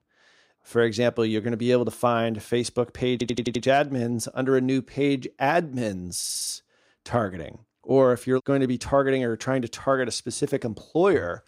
For example, you're going to be able to find Facebook page admins under a new page admins targeting. Or if you're going to be targeting or trying to target a specific employer,